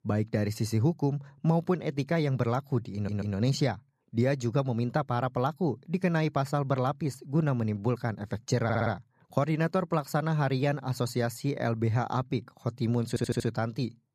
baik dari sisi hukum maupun etika yang berlaku di Indonesia. Dia juga meminta para pelaku dikenai pasal berlapis guna menimbulkan efek jerah. Koordinator Pelaksana Harian Asosiasi LBH Apik, Hotimun Sutanti,